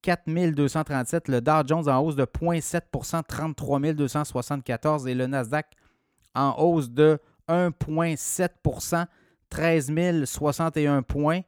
Le Dow Jones en hausse de 0.7%, 33 274. Et le Nasdaq en hausse de. 1,7%. 1,7%, 13 061 points.